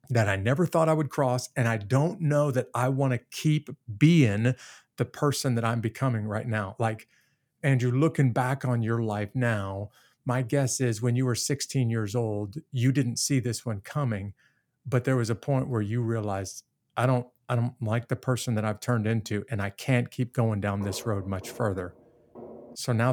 that I never thought I would cross and I don't know that I want to keep being the person that I'm becoming right now like Andrew looking back on your life now my guess is when you were 16 years old you didn't see this one coming but there was a point where you realized I don't I don't like the person that I've turned into and I can't keep going down this road much further so now,